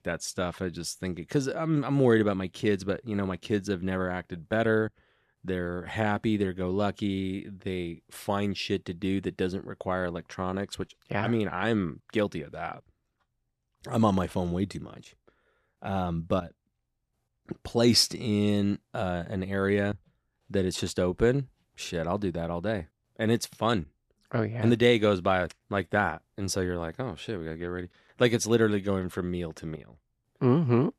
that stuff i just think because I'm, I'm worried about my kids but you know my kids have never acted better they're happy they're go lucky they find shit to do that doesn't require electronics which yeah. i mean i'm guilty of that i'm on my phone way too much um, but placed in uh, an area that is just open shit i'll do that all day and it's fun, oh yeah. And the day goes by like that, and so you're like, oh shit, we gotta get ready. Like it's literally going from meal to meal, mm-hmm.